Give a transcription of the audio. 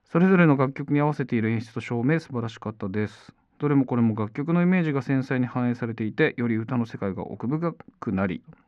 それぞれの楽曲に合わせている演出と照明、素晴らしかったです。どれもこれも楽曲のイメージが繊細に反映されていてより歌の世界が奥深くなり